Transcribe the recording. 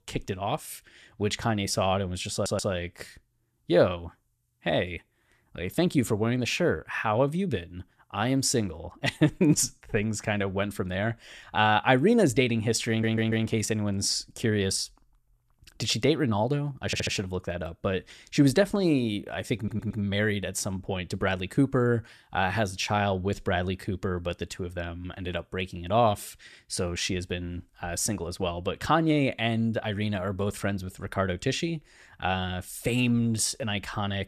kicked it off. Which Kanye saw it and was just like, "Yo, hey, like, thank you for wearing the shirt. How have you been?" I am single, and things kind of went from there. Uh, Irina's dating history, in case anyone's curious, did she date Ronaldo? I should have looked that up, but she was definitely, I think, married at some point to Bradley Cooper. Uh, has a child with Bradley Cooper, but the two of them ended up breaking it off. So she has been uh, single as well. But Kanye and Irina are both friends with Ricardo Tisci, uh, famed and